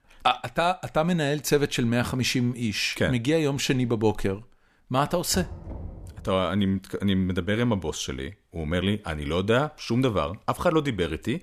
אתה מנהל צוות של 150 איש, מגיע יום שני בבוקר, מה אתה עושה? אתה, אני, אני מדבר עם הבוס שלי, הוא אומר לי, אני לא יודע שום דבר, אף אחד לא דיבר איתי,